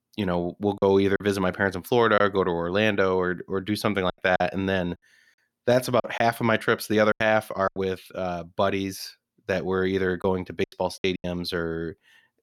you know we'll go either visit my parents in Florida, or go to Orlando, or or do something like that. And then that's about half of my trips. The other half are with uh, buddies. That we're either going to baseball stadiums or,